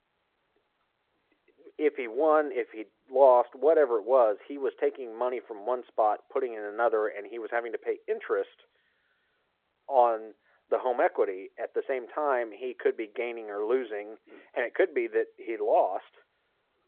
if he won if he lost whatever it was he was taking money from one spot putting it in another and he was having to pay interest on The home equity at the same time, he could be gaining or losing. And it could be that he lost